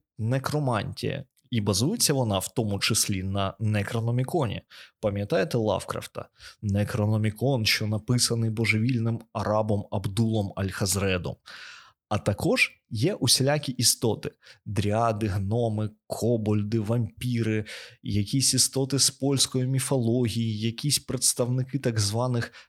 некромантія, і базується вона, в тому числі, на некрономіконі. Пам'ятаєте Лавкрафта? Некрономікон, що написаний божевільним Арабом Абдулом Аль а також є усілякі істоти: дріади, гноми, кобольди, вампіри, якісь істоти з польської міфології, якісь представники так званих